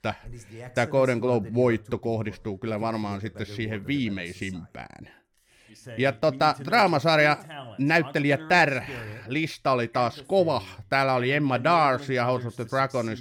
tämä Golden Globe-voitto kohdistuu kyllä varmaan sitten siihen viimeisimpään. Ja tota, draamasarja, näyttelijä Tär, Lista oli taas kova. Täällä oli Emma D'Arcy ja House of the